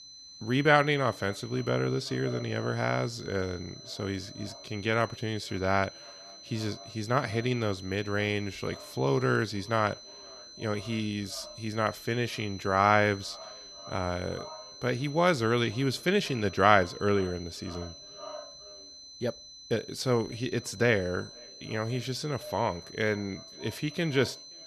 rebounding offensively better this year than he ever has and so he's he's can get opportunities through that. He's just he's not hitting those mid-range like floaters. He's not, you know, he's he's not finishing drives uh but he was early he was finishing the drives earlier in the season yep so he, it's there you know he's just in a funk and if he can just